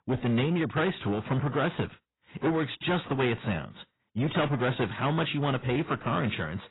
with the Name Your Price tool from Progressive. It works just the way it sounds. You tell Progressive how much you want to pay for car insurance,